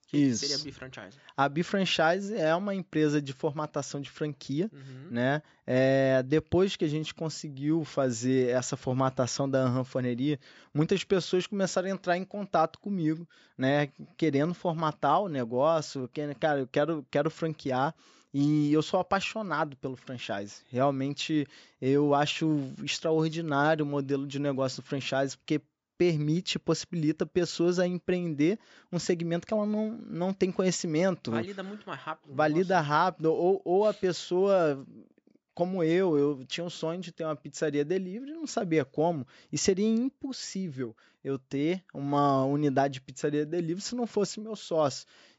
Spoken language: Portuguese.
O que Isso. seria B-Franchise. a BiFranchise? A é uma empresa de formatação de franquia, uhum. né? É, depois que a gente conseguiu fazer essa formatação da Aranforneria, muitas pessoas começaram a entrar em contato comigo, né? Querendo formatar o negócio. Quer, cara, eu quero, quero franquear. E eu sou apaixonado pelo franchise. Realmente, eu acho extraordinário o modelo de negócio do franchise, porque. Permite, possibilita pessoas a empreender um segmento que ela não, não tem conhecimento. Valida muito mais rápido. Valida nossa. rápido. Ou, ou a pessoa. Como eu, eu tinha um sonho de ter uma pizzaria de delivery, não sabia como, e seria impossível eu ter uma unidade de pizzaria delivery se não fosse meu sócio.